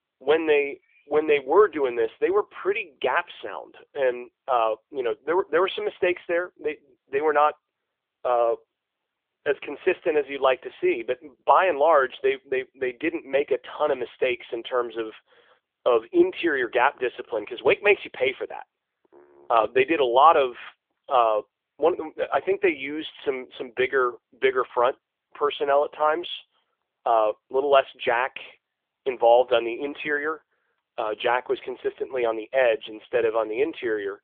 when they when they were doing this they were pretty gap sound and uh you know there were there were some mistakes there they they were not uh as consistent as you'd like to see but by and large they they they didn't make a ton of mistakes in terms of of interior gap discipline cuz wake makes you pay for that uh, they did a lot of uh one i think they used some some bigger bigger front personnel at times a uh, little less jack involved on the interior. Uh, jack was consistently on the edge instead of on the interior.